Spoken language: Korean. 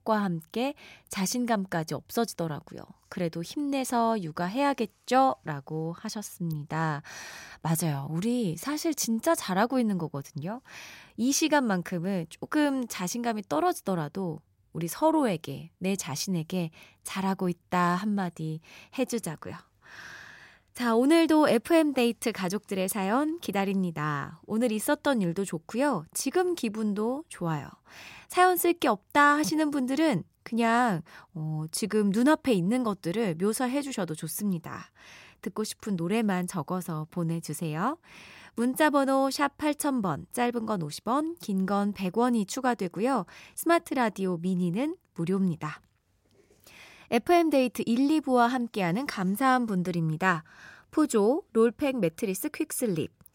함께 자신감까지 없어지더라고요. 그래도 힘내서 육아해야겠죠? 라고 하셨습니다. 맞아요. 우리 사실 진짜 잘하고 있는 거거든요. 이 시간만큼은 조금 자신감이 떨어지더라도 우리 서로에게, 내 자신에게 잘하고 있다 한마디 해주자고요. 자, 오늘도 FM 데이트 가족들의 사연 기다립니다. 오늘 있었던 일도 좋고요. 지금 기분도 좋아요. 사연 쓸게 없다 하시는 분들은 그냥 어, 지금 눈앞에 있는 것들을 묘사해 주셔도 좋습니다. 듣고 싶은 노래만 적어서 보내 주세요. 문자 번호 샵 8000번. 짧은 건 50원, 긴건 100원이 추가되고요. 스마트 라디오 미니는 무료입니다. FM 데이트 1, 2부와 함께하는 감사한 분들입니다. 포조, 롤팩, 매트리스, 퀵 슬립,